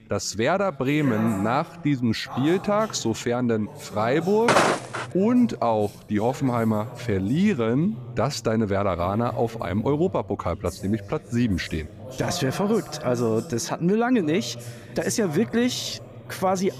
dass Werder Bremen nach diesem Spieltag, sofern denn Freiburg, und auch die Hoffenheimer verlieren, dass deine Werderaner auf einem Europapokalplatz, nämlich Platz 7, stehen. Das wäre verrückt. Also, das hatten wir lange nicht. Da ist ja wirklich quasi